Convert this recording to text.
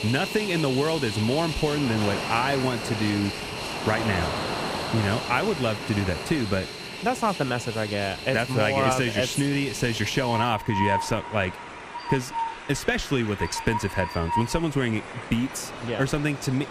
Nothing in the world is more important than what I want to do right now. You know, I would love to do that too, but that's not the message I get. It's that's what I get. It says of, you're snooty. It says you're showing off because you have some like cause Especially with expensive headphones, when someone's wearing Beats yeah. or something to me